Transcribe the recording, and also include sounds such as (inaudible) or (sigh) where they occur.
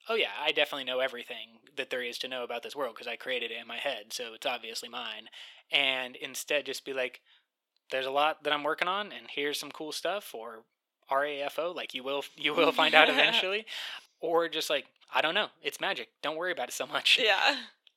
oh, yeah, I definitely know everything that there is to know about this world because I created it in my head. So it's obviously mine. And instead, just be like, there's a lot that i'm working on and here's some cool stuff or rafo like you will you will find (laughs) yeah. out eventually or just like i don't know it's magic don't worry about it so much yeah.